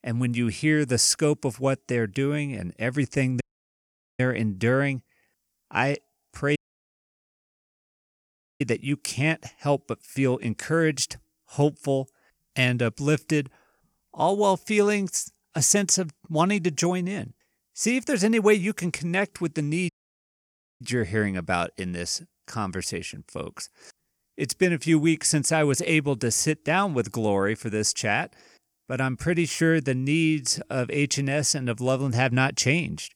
And when you hear the scope of what they're doing and everything they're enduring, I Pray that you can't help but feel encouraged, hopeful, and uplifted, all while feeling a sense of wanting to join in. See if there's any way you can connect with the needs you're hearing about in this conversation, folks. It's been a few weeks since I was able to sit down with Glory for this chat, but I'm pretty sure the needs of HS and of Loveland have not changed.